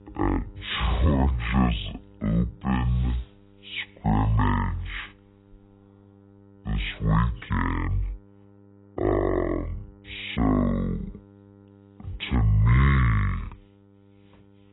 at Georgia's open scrimmage this weekend. Um, so, to me,